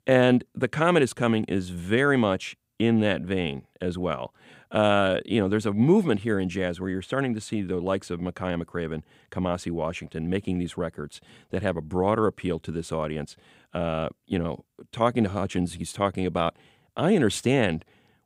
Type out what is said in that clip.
And the comet is coming is very much. In that vein as well. Uh, you know, there's a movement here in jazz where you're starting to see the likes of Micaiah McCraven, Kamasi Washington, making these records that have a broader appeal to this audience. Uh, you know, talking to Hutchins, he's talking about, I understand